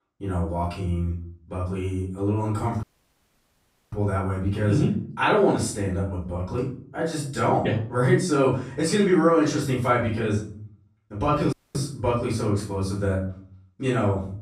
you know Joaquin Buckley a little uncomfortable that way because mm-hmm. I don't want to stand up with Buckley I just don't yeah. right so it's going to be a real interesting fight because Buckley's so explosive that you know